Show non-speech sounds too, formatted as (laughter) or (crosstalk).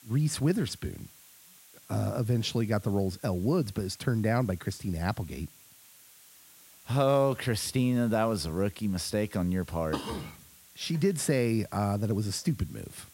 Reese Witherspoon uh, eventually got the roles as Elle Woods, but is turned down by Christina Applegate. Oh, Christina, that was a rookie mistake on your part. (clears throat) she did say uh, that it was a stupid move.